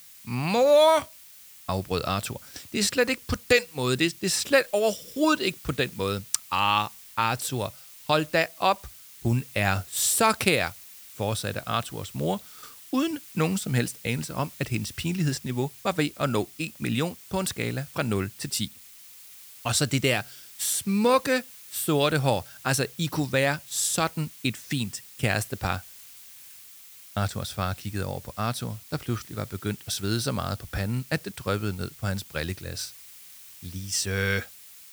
Mor! afbrød Arthur. Det er slet ikke på den måde. Det er, det er slet overhovedet ikke på den måde. Ah, Arthur, hold da op. Hun er så kær, fortsatte Arthurs mor, uden nogen som helst anelse om, at hendes pinlighedsniveau var ved at nå 1 million på en skala fra 0 til 10. Og så det der smukke, sorte hår. Altså, I kunne være sådan et fint kærestepar. Arthurs far kiggede over på Arthur, der pludselig var begyndt at svede så meget på panden, at det drøbede ned på hans brilleglas. Lise,